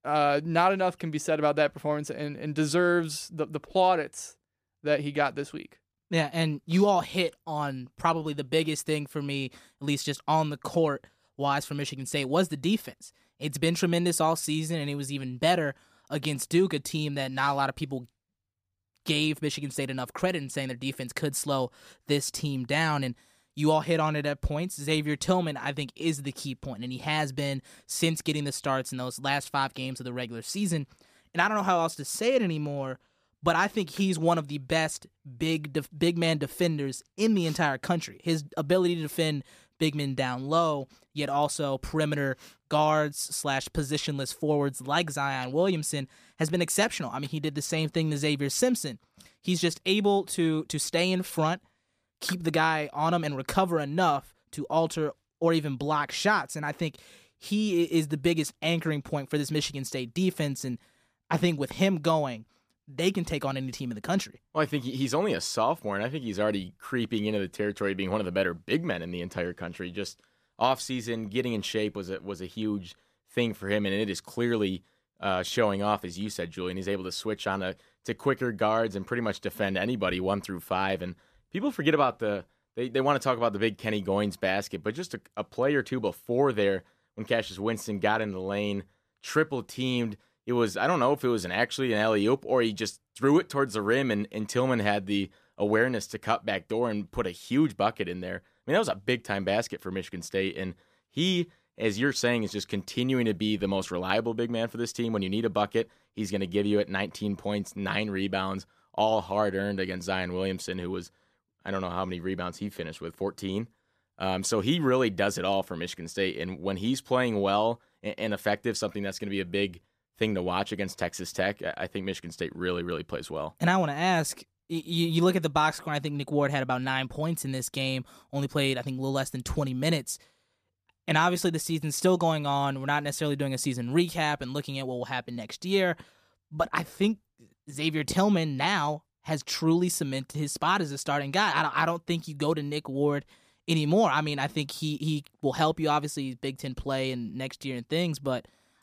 uh not enough can be said about that performance and and deserves the the plaudits that he got this week. Yeah, and you all hit on probably the biggest thing for me, at least just on the court wise for Michigan State, was the defense. It's been tremendous all season and it was even better against Duke, a team that not a lot of people gave Michigan State enough credit in saying their defense could slow this team down and you all hit on it at points. Xavier Tillman, I think, is the key point, and he has been since getting the starts in those last five games of the regular season. And I don't know how else to say it anymore, but I think he's one of the best big de- big man defenders in the entire country. His ability to defend big men down low, yet also perimeter guards slash positionless forwards like Zion Williamson, has been exceptional. I mean, he did the same thing to Xavier Simpson. He's just able to to stay in front. Keep the guy on him and recover enough to alter or even block shots. And I think he is the biggest anchoring point for this Michigan State defense. And I think with him going, they can take on any team in the country. Well, I think he's only a sophomore, and I think he's already creeping into the territory being one of the better big men in the entire country. Just off season, getting in shape was a, was a huge thing for him, and it is clearly uh, showing off, as you said, Julian. He's able to switch on a, to quicker guards and pretty much defend anybody one through five and. People forget about the, they, they want to talk about the big Kenny Goins basket, but just a, a play or two before there, when Cassius Winston got in the lane, triple teamed, it was, I don't know if it was an actually an alley-oop, or he just threw it towards the rim, and, and Tillman had the awareness to cut back door and put a huge bucket in there. I mean, that was a big-time basket for Michigan State, and he, as you're saying, is just continuing to be the most reliable big man for this team. When you need a bucket, he's going to give you it. 19 points, 9 rebounds, all hard-earned against Zion Williamson, who was... I don't know how many rebounds he finished with 14. Um, so he really does it all for Michigan State. And when he's playing well and effective, something that's going to be a big thing to watch against Texas Tech, I think Michigan State really, really plays well. And I want to ask you look at the box score. I think Nick Ward had about nine points in this game, only played, I think, a little less than 20 minutes. And obviously, the season's still going on. We're not necessarily doing a season recap and looking at what will happen next year. But I think Xavier Tillman now. Has truly cemented his spot as a starting guy. I don't, I don't think you go to Nick Ward anymore. I mean, I think he he will help you obviously he's Big Ten play and next year and things. But